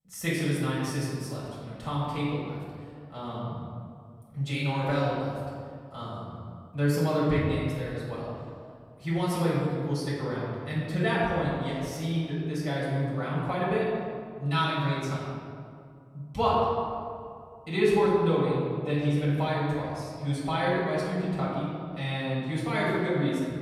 six of his nine assistants left. You know, Tom Cable left. Um Jane Orvell left. Um, there's some other big names there as well. He wants somebody who will stick around. And to that point, yes, seeing that this guy has moved around quite a bit, not a great sign. But it is worth noting that he's been fired twice. He was fired at Western Kentucky, and he was fired for good reason.